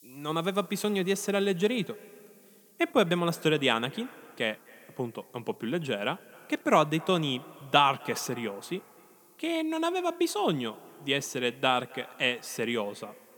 non aveva bisogno di essere alleggerito. E poi abbiamo la storia di Anakin, che appunto è un po' più leggera, che però ha dei toni dark e seriosi che non aveva bisogno di essere dark e seriosa.